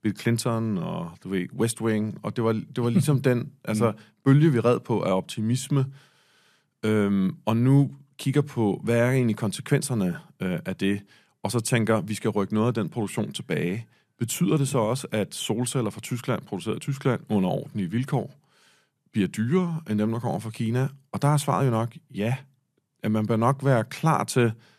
Bill Clinton og du ved, West Wing, og det var, det var ligesom den altså, bølge, vi red på af optimisme, øhm, og nu kigger på, hvad er egentlig konsekvenserne øh, af det. Og så tænker at vi skal rykke noget af den produktion tilbage, betyder det så også, at solceller fra Tyskland, produceret i Tyskland, under ordentlige vilkår, bliver dyrere end dem, der kommer fra Kina. Og der er svaret jo nok, ja, at man bør nok være klar til